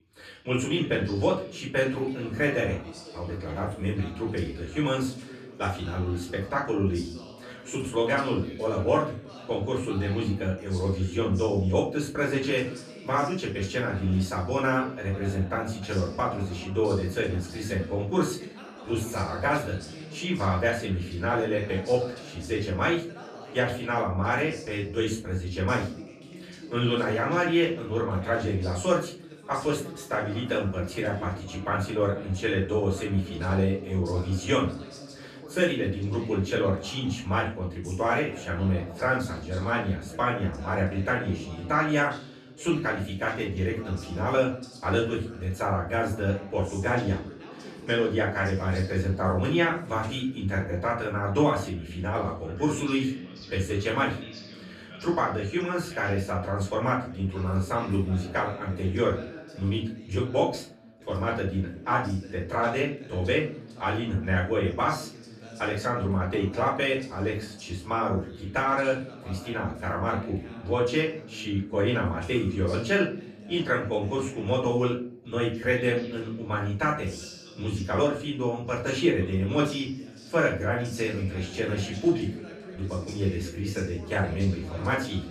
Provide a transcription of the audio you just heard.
Mulțumim pentru vot și pentru încredere au declarat membrii trupei The Humans la finalul spectacolului. Sub sloganul "All aboard", concursul de muzică Eurovision 2018 va aduce pe scena din Lisabona reprezentanții celor 42 de țări înscrise în concurs, plus țara gazdă, și va avea semifinalele pe 8 și 10 mai, iar finala mare pe 12 mai. În luna ianuarie, în urma tragerii la sorți, a fost stabilită împărțirea participanților în cele două semifinale Eurovision. Țările din grupul celor cinci mari contributoare, și anume Franța, Germania, Spania, Marea Britanie și Italia, sunt calificate direct în finală, alături de țara gazdă Portugalia. Melodia care va reprezenta România va fi interpretată în a doua semifinală a concursului, pe 10 mai. Trupa The Humans, care s-a transformat dintr-un ansamblu muzical anterior numit Jukebox, formată din Adi Tetrade, Tobe, Alin Neagoie Bas, Alexandru Matei Clape, Alex Cismaru Chitară, Cristina Caramarcu Voce și Corina Matei Violoncel, intră în concurs cu motoul Noi credem în umanitate, muzica lor fiind o împărtășire de emoții fără granițe între scenă și public, după cum e descrisă de chiar membrii formației.